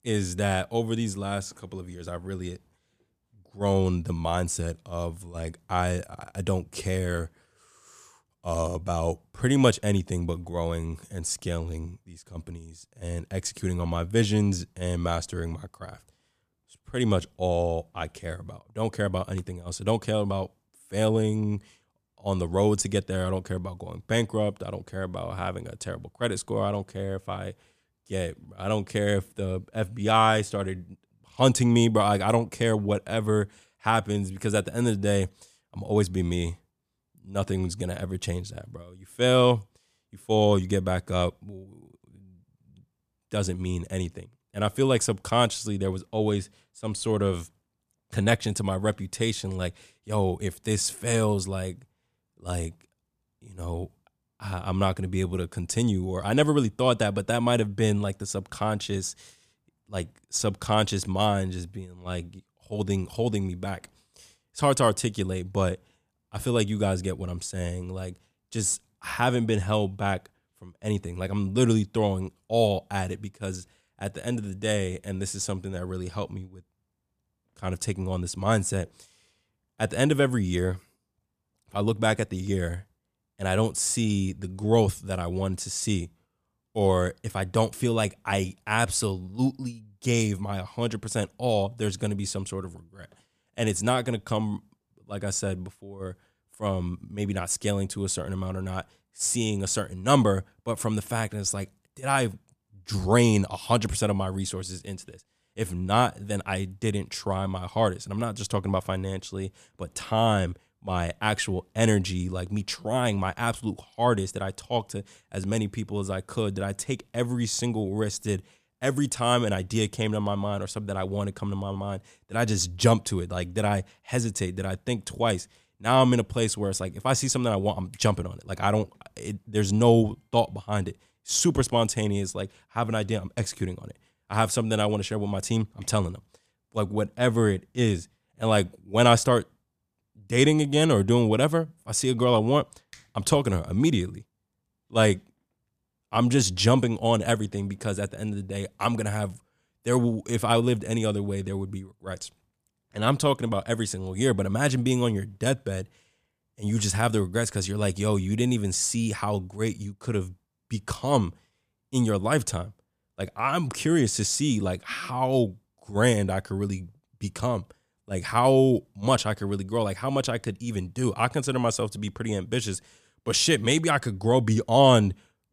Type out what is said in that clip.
is that over these last couple of years I've really grown the mindset of like I I don't care uh, about pretty much anything but growing and scaling these companies and executing on my visions and mastering my craft. It's pretty much all I care about. Don't care about anything else. I don't care about failing on the road to get there. I don't care about going bankrupt. I don't care about having a terrible credit score. I don't care if I get I don't care if the FBI started hunting me, bro. I, I don't care whatever happens because at the end of the day, I'm always be me nothing's gonna ever change that bro you fail you fall you get back up doesn't mean anything and i feel like subconsciously there was always some sort of connection to my reputation like yo if this fails like like you know I, i'm not going to be able to continue or i never really thought that but that might have been like the subconscious like subconscious mind just being like holding holding me back it's hard to articulate but I feel like you guys get what I'm saying. Like, just haven't been held back from anything. Like, I'm literally throwing all at it because at the end of the day, and this is something that really helped me with kind of taking on this mindset. At the end of every year, if I look back at the year and I don't see the growth that I wanted to see, or if I don't feel like I absolutely gave my 100% all, there's going to be some sort of regret. And it's not going to come like i said before from maybe not scaling to a certain amount or not seeing a certain number but from the fact that it's like did i drain 100% of my resources into this if not then i didn't try my hardest and i'm not just talking about financially but time my actual energy like me trying my absolute hardest that i talked to as many people as i could that i take every single rested every time an idea came to my mind or something that i wanted to come to my mind that i just jumped to it like did i hesitate did i think twice now i'm in a place where it's like if i see something i want i'm jumping on it like i don't it, there's no thought behind it super spontaneous like I have an idea i'm executing on it i have something that i want to share with my team i'm telling them like whatever it is and like when i start dating again or doing whatever if i see a girl i want i'm talking to her immediately like I'm just jumping on everything because at the end of the day I'm going to have there will, if I lived any other way there would be regrets. And I'm talking about every single year, but imagine being on your deathbed and you just have the regrets cuz you're like, "Yo, you didn't even see how great you could have become in your lifetime." Like, I'm curious to see like how grand I could really become, like how much I could really grow, like how much I could even do. I consider myself to be pretty ambitious, but shit, maybe I could grow beyond